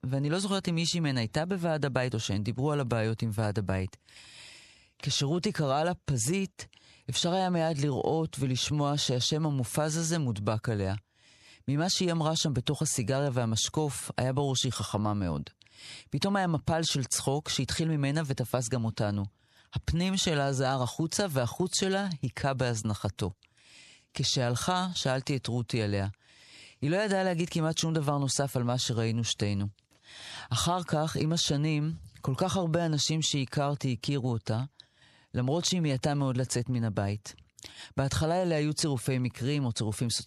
ואני לא זוכרת אם מישהי מהן הייתה בוועד הבית או שהן דיברו על הבעיות עם ועד הבית. כשרותי קראה לה פזית, אפשר היה מיד לראות ולשמוע שהשם המופז הזה מודבק עליה. ממה שהיא אמרה שם בתוך הסיגריה והמשקוף, היה ברור שהיא חכמה מאוד. פתאום היה מפל של צחוק שהתחיל ממנה ותפס גם אותנו. הפנים שלה זהר החוצה והחוץ שלה היכה בהזנחתו. כשהלכה, שאלתי את רותי עליה. היא לא ידעה להגיד כמעט שום דבר נוסף על מה שראינו שתינו. אחר כך, עם השנים, כל כך הרבה אנשים שהכרתי הכירו אותה. למרות שהיא מייתה מאוד לצאת מן הבית. בהתחלה אלה היו צירופי מקרים או צירופים